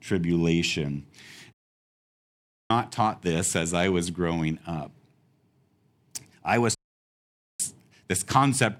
tribulation. not taught this as I was growing up. I was this concept